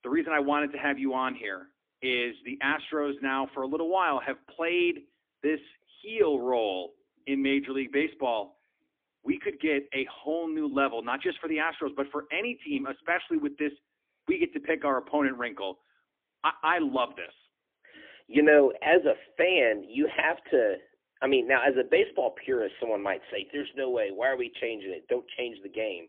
the reason i wanted to have you on here is the astros now for a little while have played this heel role in major league baseball we could get a whole new level not just for the astros but for any team especially with this we get to pick our opponent wrinkle i, I love this you know as a fan you have to i mean now as a baseball purist someone might say there's no way why are we changing it don't change the